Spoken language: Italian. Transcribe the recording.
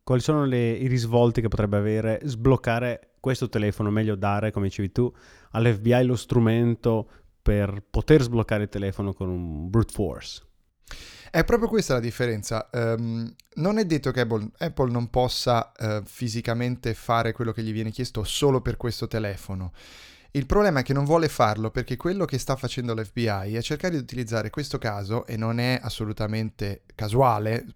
quali sono le, i risvolti che potrebbe avere sbloccare questo telefono meglio dare come dicevi tu all'FBI lo strumento per poter sbloccare il telefono con un brute force è proprio questa la differenza um, non è detto che Apple, Apple non possa uh, fisicamente fare quello che gli viene chiesto solo per questo telefono il problema è che non vuole farlo perché quello che sta facendo l'FBI è cercare di utilizzare questo caso e non è assolutamente casuale,